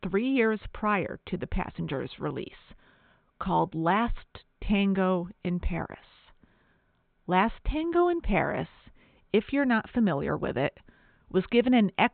three years prior to the passengers' release, called Last Tango in Paris. Last Tango in Paris, if you're not familiar with it, was given an